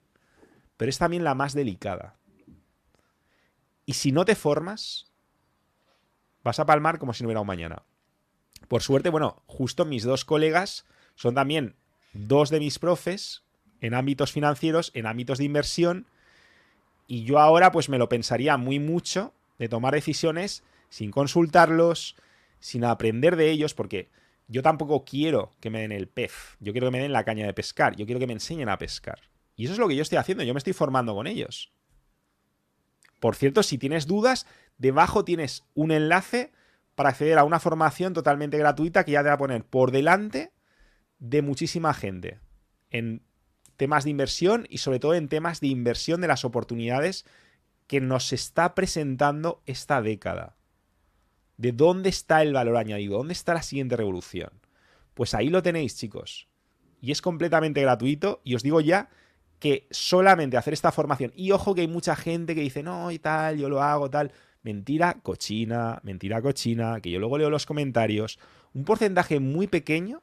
pero es también la más delicada. Y si no te formas, vas a palmar como si no hubiera un mañana. Por suerte, bueno, justo mis dos colegas son también dos de mis profes en ámbitos financieros, en ámbitos de inversión y yo ahora pues me lo pensaría muy mucho de tomar decisiones sin consultarlos, sin aprender de ellos porque yo tampoco quiero que me den el pez, yo quiero que me den la caña de pescar, yo quiero que me enseñen a pescar y eso es lo que yo estoy haciendo, yo me estoy formando con ellos. Por cierto, si tienes dudas debajo tienes un enlace para acceder a una formación totalmente gratuita que ya te va a poner por delante de muchísima gente en temas de inversión y sobre todo en temas de inversión de las oportunidades que nos está presentando esta década. ¿De dónde está el valor añadido? ¿Dónde está la siguiente revolución? Pues ahí lo tenéis, chicos. Y es completamente gratuito. Y os digo ya que solamente hacer esta formación, y ojo que hay mucha gente que dice, no, y tal, yo lo hago, tal, mentira cochina, mentira cochina, que yo luego leo los comentarios, un porcentaje muy pequeño